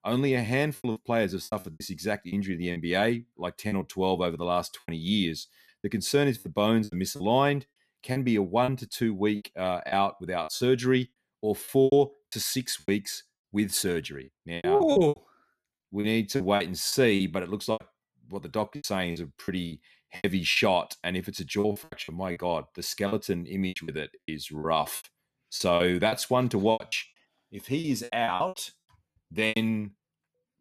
Only a handful of players have suffered this exact injury in the NBA, like 10 or 12 over the last 20 years. The concern is if the bones are misaligned, can be a one to two week uh, out without surgery or four to six weeks with surgery. Now, Ooh. we need to wait and see, but it looks like, what the doc is saying is a pretty heavy shot, and if it's a jaw fracture, my god, the skeleton image with it is rough. So that's one to watch. If he is out, then